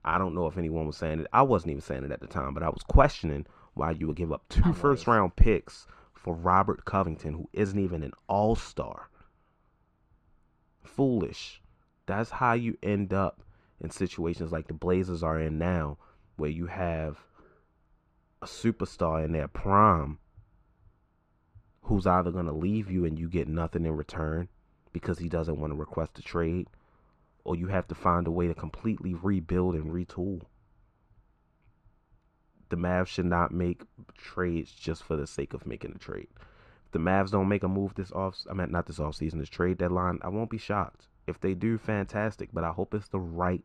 I don't know if anyone was saying it. I wasn't even saying it at the time, but I was questioning why you would give up two I'm first nice. round picks for Robert Covington who isn't even an all-star. Foolish. That's how you end up in situations like the Blazers are in now where you have a superstar in their prime who's either going to leave you and you get nothing in return because he doesn't want to request a trade or you have to find a way to completely rebuild and retool the Mavs should not make trades just for the sake of making a trade. If the Mavs don't make a move this offseason, not this offseason, this trade deadline, I won't be shocked. If they do, fantastic, but I hope it's the right